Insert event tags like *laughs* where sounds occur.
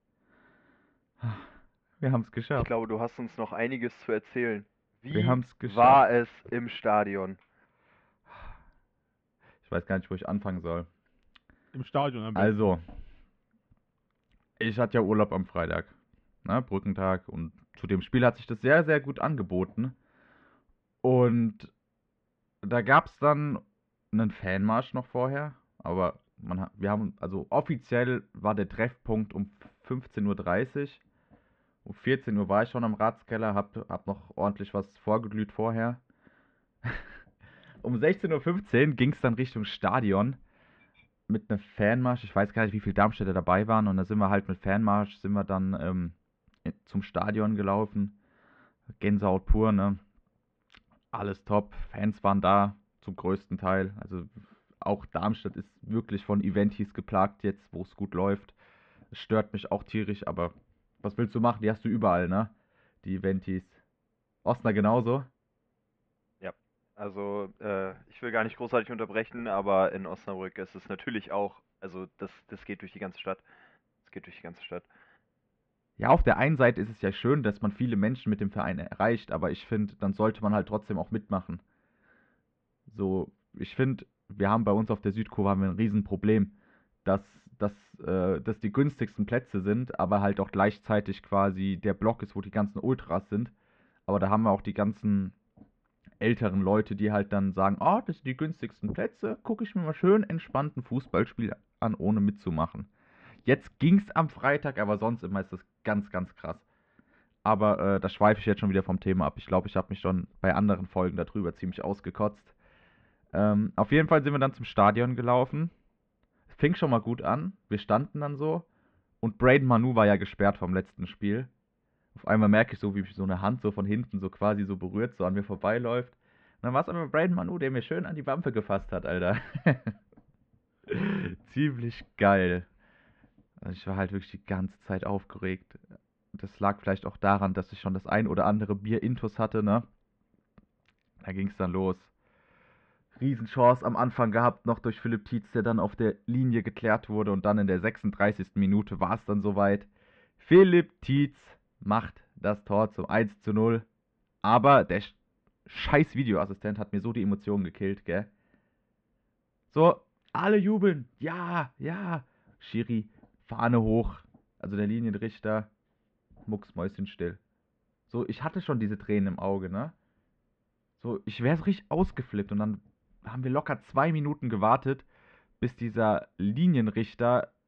Wir haben es geschafft. Ich glaube, du hast uns noch einiges zu erzählen. Wie Wir war es im Stadion? Ich weiß gar nicht, wo ich anfangen soll. Im Stadion am besten. Also, ich hatte ja Urlaub am Freitag, ne? Brückentag und zu dem Spiel hat sich das sehr, sehr gut angeboten. Und da gab es dann einen Fanmarsch noch vorher. Aber man, wir haben also offiziell war der Treffpunkt um 15.30 Uhr. Um 14 Uhr war ich schon am Ratskeller, habe hab noch ordentlich was vorgeglüht vorher. *laughs* um 16.15 Uhr ging es dann Richtung Stadion. Mit einer Fanmarsch, ich weiß gar nicht, wie viele Darmstädter dabei waren, und da sind wir halt mit Fanmarsch, sind wir dann ähm, zum Stadion gelaufen. Gänsehaut pur, ne? Alles top. Fans waren da, zum größten Teil. Also auch Darmstadt ist wirklich von Eventis geplagt jetzt, wo es gut läuft. Stört mich auch tierisch, aber was willst du machen? Die hast du überall, ne? Die Eventis. Osna genauso. Also äh, ich will gar nicht großartig unterbrechen, aber in Osnabrück ist es natürlich auch, also das, das geht durch die ganze Stadt. Das geht durch die ganze Stadt. Ja, auf der einen Seite ist es ja schön, dass man viele Menschen mit dem Verein erreicht, aber ich finde, dann sollte man halt trotzdem auch mitmachen. So, ich finde, wir haben bei uns auf der Südkurve haben wir ein Riesenproblem, dass das äh, dass die günstigsten Plätze sind, aber halt auch gleichzeitig quasi der Block ist, wo die ganzen Ultras sind. Aber da haben wir auch die ganzen... Älteren Leute, die halt dann sagen, oh, das sind die günstigsten Plätze, gucke ich mir mal schön entspannten Fußballspiel an, ohne mitzumachen. Jetzt ging es am Freitag, aber sonst immer ist das ganz, ganz krass. Aber äh, da schweife ich jetzt schon wieder vom Thema ab. Ich glaube, ich habe mich schon bei anderen Folgen darüber ziemlich ausgekotzt. Ähm, auf jeden Fall sind wir dann zum Stadion gelaufen. Fing schon mal gut an. Wir standen dann so. Und Braden Manu war ja gesperrt vom letzten Spiel. Auf einmal merke ich so, wie mich so eine Hand so von hinten so quasi so berührt, so an mir vorbeiläuft. Und dann war es aber Brayden Manu, der mir schön an die Wampe gefasst hat, Alter. *laughs* Ziemlich geil. Also ich war halt wirklich die ganze Zeit aufgeregt. Das lag vielleicht auch daran, dass ich schon das ein oder andere Bier-Intus hatte, ne? Da ging es dann los. Riesenchance am Anfang gehabt, noch durch Philipp Tietz, der dann auf der Linie geklärt wurde und dann in der 36. Minute war es dann soweit. Philipp Tietz. Macht das Tor zum 1 zu 0. Aber der sch- scheiß Videoassistent hat mir so die Emotionen gekillt, gell? So, alle jubeln. Ja, ja. Schiri, Fahne hoch. Also der Linienrichter. Mucks, Mäuschen still. So, ich hatte schon diese Tränen im Auge, ne? So, ich wäre so richtig ausgeflippt. Und dann haben wir locker zwei Minuten gewartet, bis dieser Linienrichter,